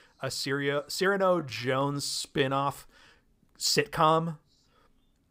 a Syria, cyrano jones spin-off sitcom